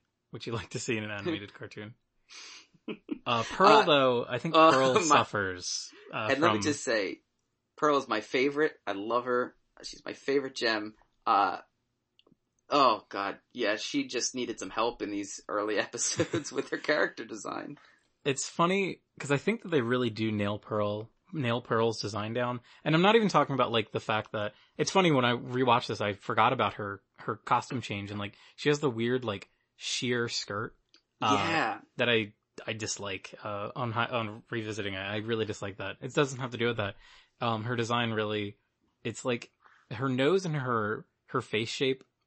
Which you like to see in an animated cartoon. uh Pearl uh, though, I think uh, Pearl uh, suffers my... uh And from... let me just say Pearl is my favorite. I love her. She's my favorite gem. Uh oh god yeah she just needed some help in these early episodes with her character design it's funny because i think that they really do nail pearl nail pearls design down and i'm not even talking about like the fact that it's funny when i rewatch this i forgot about her her costume change and like she has the weird like sheer skirt uh, yeah that i, I dislike uh, on high, on revisiting it i really dislike that it doesn't have to do with that Um, her design really it's like her nose and her her face shape